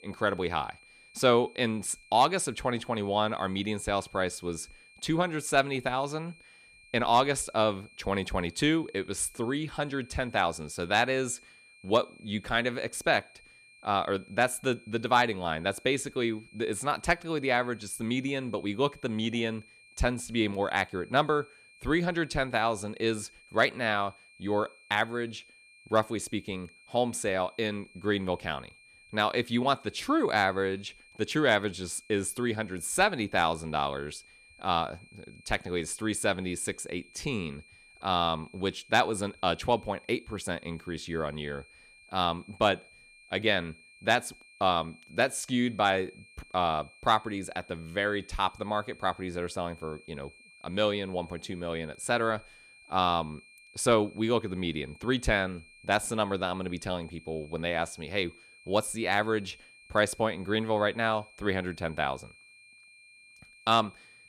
incredibly high. So in August of 2021, our median sales price was 270,000. In August of 2022, it was 310,000. So that is what you kind of expect, uh, or that's the the dividing line. That's basically. It's not technically the average. It's the median. But we look at the median. Tends to be a more accurate number. 310000 is right now your average roughly speaking home sale in greenville county now if you want the true average the true average is, is $370000 uh, technically it's 370618 dollars um, which that was an, a 12.8% increase year on year um, but again that's, um, that's skewed by uh, properties at the very top of the market properties that are selling for you know a million, 1.2 million, et cetera. Um, so we look at the median, 310, that's the number that i'm going to be telling people when they ask me, hey, what's the average price point in greenville right now? 310,000. Um,